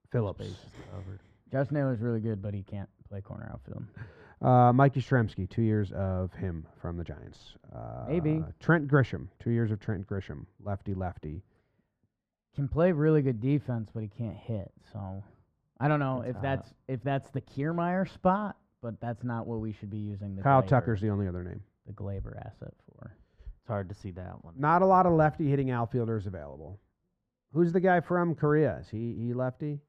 Phillips. Josh Naylor's really good, but he can't play corner outfield. Uh, Mikey Shremsky, two years of him from the Giants. Uh, Maybe Trent Grisham, two years of Trent Grisham, lefty lefty, can play really good defense, but he can't hit. So I don't know it's if up. that's if that's the Kiermaier spot, but that's not what we should be using. the Kyle Glaber, Tucker's the only other name. The Glaber asset for. It's hard to see that one. Not a lot of lefty hitting outfielders available. Who's the guy from Korea? Is he, he lefty? I